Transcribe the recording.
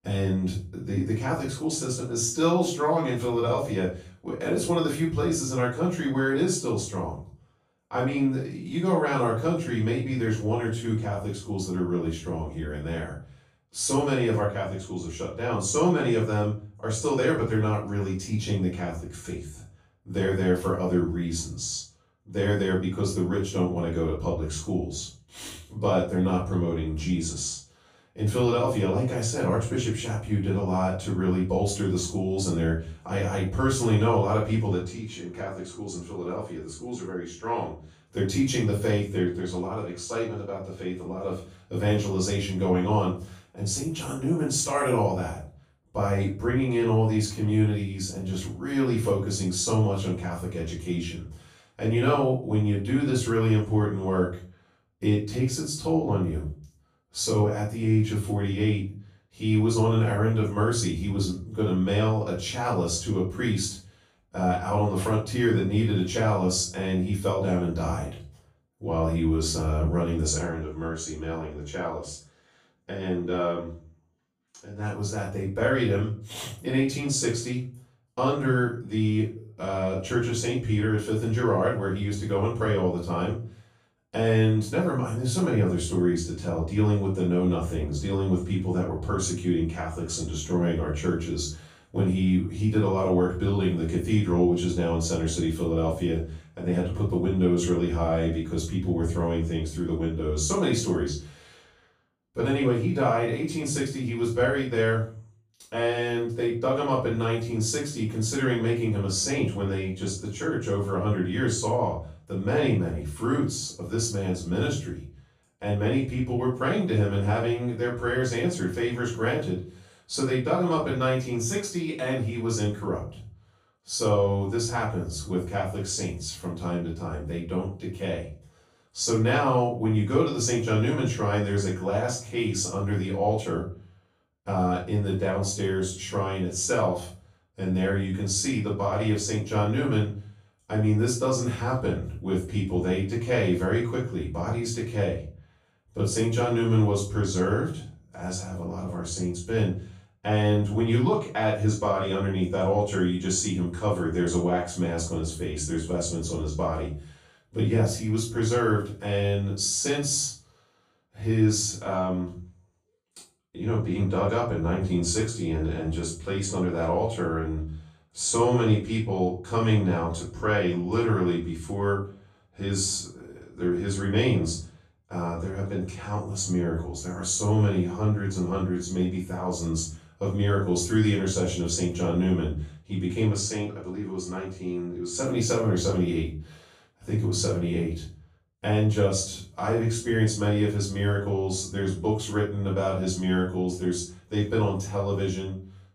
And the, the Catholic school system is still strong in Philadelphia. And it's one of the few places in our country where it is still strong. I mean, you go around our country, maybe there's one or two Catholic schools that are really strong here and there. So many of our Catholic schools have shut down. So many of them are still there, but they're not really teaching the Catholic faith. They're there for other reasons they're there because the rich don't want to go to public schools but they're not promoting jesus in philadelphia like i said archbishop Shapu did a lot to really bolster the schools and there I, I personally know a lot of people that teach in catholic schools in philadelphia the schools are very strong they're teaching the faith there, there's a lot of excitement about the faith a lot of evangelization going on and st john newman started all that by bringing in all these communities and just really focusing so much on catholic education and you know when you do this really important work, it takes its toll on you. So at the age of forty-eight, he was on an errand of mercy. He was going to mail a chalice to a priest uh, out on the frontier that needed a chalice, and he fell down and died while he was uh, running this errand of mercy, mailing the chalice. And um, and that was that. They buried him in eighteen sixty under the. Uh, church of saint peter at fifth and gerard where he used to go and pray all the time and never mind there's so many other stories to tell dealing with the know nothings dealing with people that were persecuting catholics and destroying our churches when he he did a lot of work building the cathedral which is now in center city philadelphia and they had to put the windows really high because people were throwing things through the windows so many stories but anyway he died 1860 he was buried there and they dug him up in nineteen sixty considering making him a saint when they just the church over a hundred years saw the many many fruits of this man's ministry and many people were praying to him and having their prayers answered favors granted. so they dug him up in nineteen sixty and he was incorrupt so this happens with catholic saints from time to time they don't decay so now when you go to the saint john newman shrine there's a glass case under the altar. Uh, in the downstairs shrine itself, and there you can see the body of Saint John Newman. I mean, this doesn't happen with people; they decay very quickly. Bodies decay, but Saint John Newman was preserved, as have a lot of our saints been. And when you look at his body underneath that altar, you just see him covered. There's a wax mask on his face. There's vestments on his body, but yes, he was preserved. And since his um you know being dug up in 1960 and and just placed under that altar and so many people coming now to pray literally before his, his remains uh, there have been countless miracles there are so many hundreds and hundreds maybe thousands of miracles through the intercession of saint john newman he became a saint i believe it was 19 it was 77 or 78 i think it was 78 and just i've experienced many of his miracles there's books written about his miracles there's they've been on television